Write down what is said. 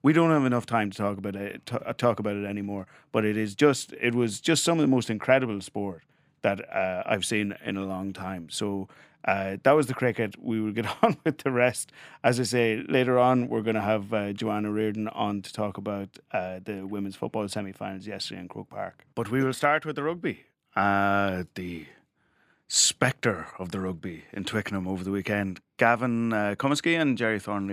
We don't have enough time to talk about it, to, uh, talk about it anymore, but it is just—it was just some of the most incredible sport that uh, I've seen in a long time. So. Uh, that was the cricket. We will get on with the rest. As I say, later on, we're going to have uh, Joanna Reardon on to talk about uh, the women's football semi finals yesterday in Croke Park. But we will start with the rugby. Uh, the spectre of the rugby in Twickenham over the weekend. Gavin uh, Comiskey and Jerry